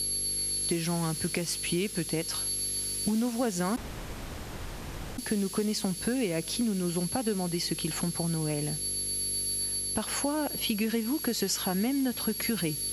des gens un peu casse-pieds, peut-être, ou nos voisins que nous connaissons peu et à qui nous n'osons pas demander ce qu'ils font pour Noël. Parfois, figurez-vous que ce sera même notre curé